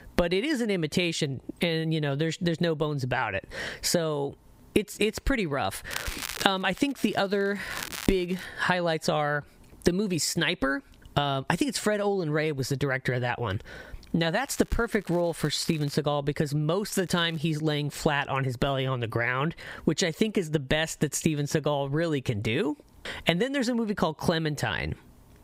but it is an imitation, and you know there's there's no bones about it. So it's it's pretty rough. Um, I think the other big highlights are the movie Sniper. Uh, I think it's Fred Olin Ray who was the director of that one. Now that's the perfect role for Steven Seagal because most of the time he's laying flat on his belly on the ground, which I think is the best that Steven Seagal really can do. And then there's a movie called Clementine.